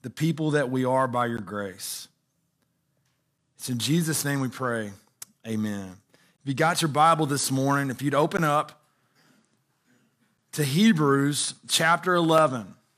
the people that we are by your grace. It's in Jesus' name we pray. Amen. If you got your Bible this morning, if you'd open up to Hebrews chapter 11,